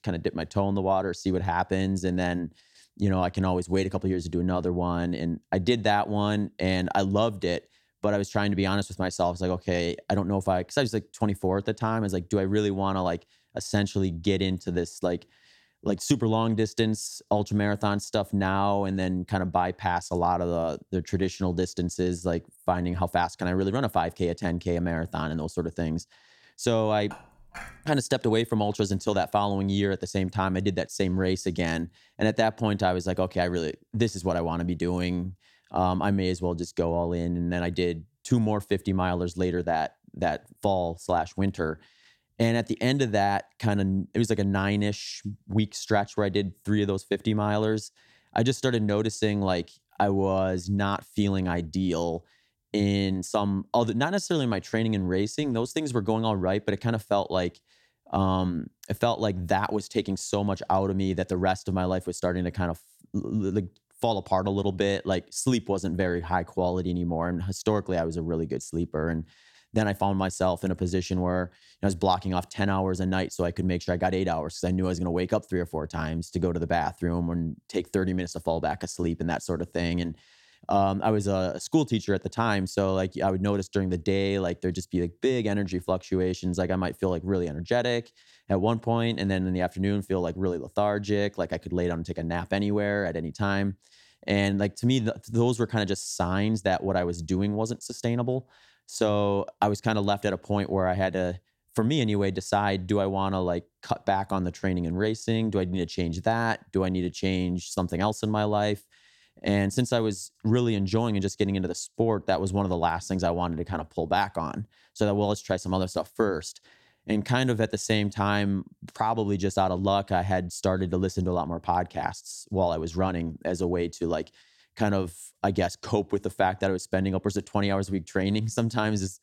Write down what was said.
kind of dip my toe in the water see what happens and then you know i can always wait a couple of years to do another one and i did that one and i loved it but I was trying to be honest with myself. I was like, okay, I don't know if I because I was like 24 at the time. I was like, do I really want to like essentially get into this like like super long distance ultra marathon stuff now? And then kind of bypass a lot of the the traditional distances, like finding how fast can I really run a 5K, a 10K a marathon and those sort of things. So I kind of stepped away from ultras until that following year at the same time. I did that same race again. And at that point, I was like, okay, I really, this is what I want to be doing. Um, I may as well just go all in, and then I did two more fifty milers later that that fall slash winter. And at the end of that, kind of, it was like a nine ish week stretch where I did three of those fifty milers. I just started noticing like I was not feeling ideal in some not necessarily in my training and racing. Those things were going all right, but it kind of felt like um, it felt like that was taking so much out of me that the rest of my life was starting to kind of like fall apart a little bit like sleep wasn't very high quality anymore and historically i was a really good sleeper and then i found myself in a position where you know, i was blocking off 10 hours a night so i could make sure i got eight hours because i knew i was going to wake up three or four times to go to the bathroom and take 30 minutes to fall back asleep and that sort of thing and um, i was a school teacher at the time so like i would notice during the day like there'd just be like big energy fluctuations like i might feel like really energetic at one point and then in the afternoon feel like really lethargic like i could lay down and take a nap anywhere at any time and like to me th- those were kind of just signs that what i was doing wasn't sustainable so i was kind of left at a point where i had to for me anyway decide do i want to like cut back on the training and racing do i need to change that do i need to change something else in my life and since i was really enjoying and just getting into the sport that was one of the last things i wanted to kind of pull back on so that well let's try some other stuff first and kind of at the same time probably just out of luck i had started to listen to a lot more podcasts while i was running as a way to like kind of i guess cope with the fact that i was spending upwards of 20 hours a week training sometimes is